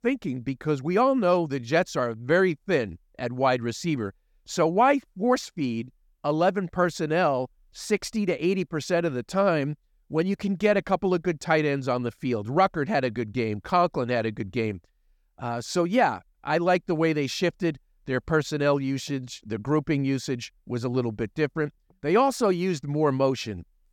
thinking because we all know the Jets are very thin at wide receiver. So, why force feed 11 personnel 60 to 80% of the time when you can get a couple of good tight ends on the field? Ruckert had a good game, Conklin had a good game. Uh, so, yeah, I like the way they shifted their personnel usage, the grouping usage was a little bit different. They also used more motion,